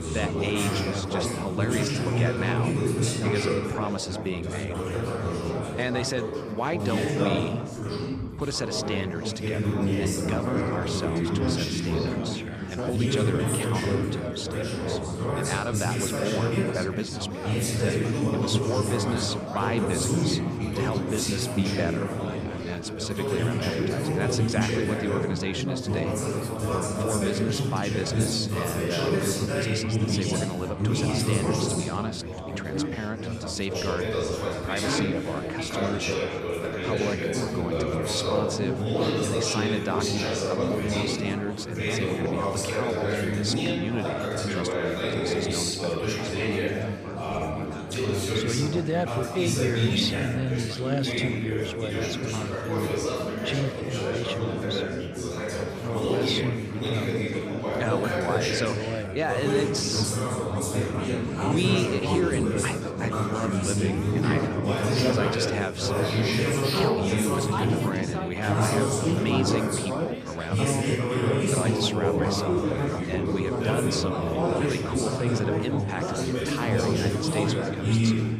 that age is just hilarious to look at mm-hmm. now, because of the promises being made." And they said, "Why don't we put a set of standards together and govern ourselves to a set of standards, sure. and hold each other accountable to those standards?" And out of that was born Better Business Bureau. Mm. To, it was for business, by business, to help business be better. Right. And specifically around advertising. And that's exactly what the organization is today. We're for business, by business, and a group of businesses that say we're going to live up to a set of standards to be honest, to be transparent, to safeguard. The Privacy of our customers and, and the public. We're going to be responsive. And they sign a document upholding those standards and then say, We're going to be held accountable through this community of mm-hmm. trustworthy businesses known as Better Business Bureau. Mm-hmm, mm-hmm. So you did that for eight years. And then these last two years, why? That's when you've been the chief innovation officer of the Northwest, soon to become uh, with Hawaii. So, the way. yeah. And it's, we here in, I, I love living in Idaho yes. because I just have, I, I count you as a good friend and we have, I have amazing people around me that, yeah. that I like to surround myself with. And we have done some really cool things that have impacted the entire United States when it comes to,